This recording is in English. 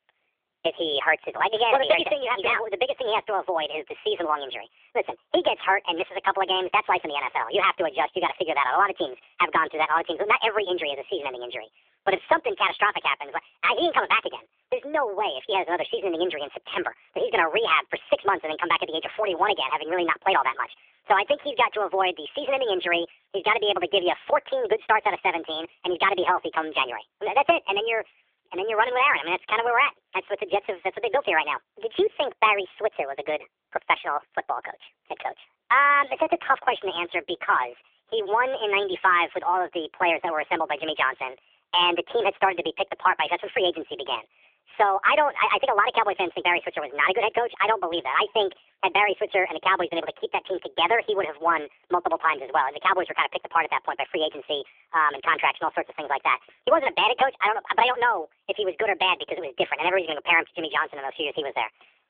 if he hurts his leg again well if he the biggest hurts thing it, you have to avoid, the biggest thing he has to avoid is the season-long injury listen he gets hurt and misses a couple of games that's life in the nfl you have to adjust you got to figure that out a lot of teams have gone through that a lot of teams not every injury is a season-ending injury but if something catastrophic happens like he ain't coming back again there's no way if he has another season-ending injury in september he's going to rehab for six months and then come back at the age of 41 again having really not played all that much so i think he's got to avoid the season-ending injury he's got to be able to give you 14 good starts out of 17 and he's got to be healthy come january I mean, that's it and then you're and then you're running with aaron i mean that's kind of where we're at that's what the jets have that's what they've built here right now did you think barry switzer was a good professional football coach head coach um, so that's a tough question to answer because he won in ninety five with all of the players that were assembled by Jimmy Johnson, and the team had started to be picked apart by that's when free agency began. So I don't I, I think a lot of Cowboy fans think Barry Switzer was not a good head coach. I don't believe that. I think had Barry Switzer and the Cowboys been able to keep that team together, he would have won multiple times as well. And the Cowboys were kind of picked apart at that point by free agency. Um, and contracts and all sorts of things like that. He wasn't a bad head coach. I don't know, but I don't know if he was good or bad because it was different. And everybody's going to compare him to Jimmy Johnson in those few years he was there.